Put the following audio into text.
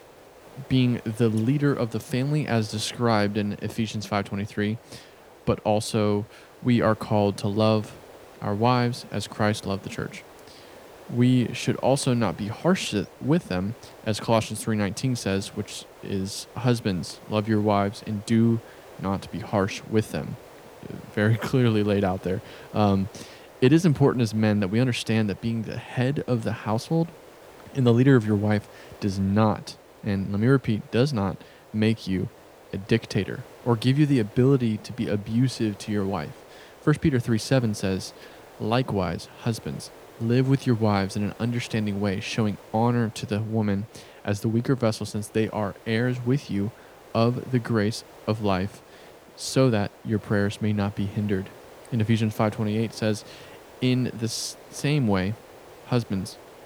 being the leader of the family as described in ephesians 5.23 but also we are called to love our wives as christ loved the church we should also not be harsh with them as colossians 3.19 says which is husbands love your wives and do not be harsh with them very clearly laid out there um, it is important as men that we understand that being the head of the household and the leader of your wife does not and let me repeat: does not make you a dictator or give you the ability to be abusive to your wife. 1 Peter three seven says, "Likewise, husbands, live with your wives in an understanding way, showing honor to the woman as the weaker vessel, since they are heirs with you of the grace of life, so that your prayers may not be hindered." And Ephesians five twenty eight says, "In the same way, husbands